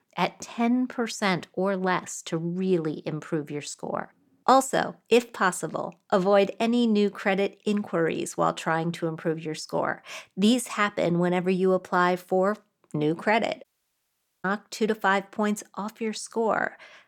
At 10% or less to really improve your score. Also, if possible, avoid any new credit inquiries while trying to improve your score. These happen whenever you apply for new credit knock two to five points off your score.